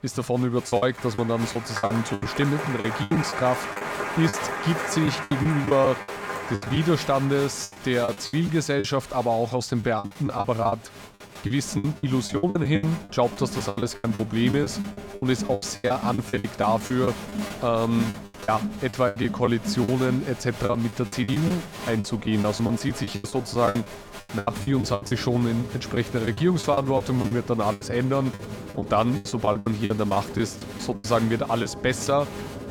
ist davon überzeugt, dass man dann sozusagen zur bestimmenden Regierungskraft ist, gibt sich gegenüber des Widerstandes der Zivilgesellschaft, aber auch aus dem Beamtenapparat gewissen Illusionen hin, glaubt, dass das alles kein Problem ist und ist auch sehr anfällig dafür, ähm, ja, etwaige Koalitionen etc. mit der CDU einzugehen. Also man sieht sich hier sozusagen nach 24 schon in entsprechender Regierungsverantwortung, man wird dann alles ändern. Und dann, sobald man hier in der Macht ist, sozusagen wird alles besser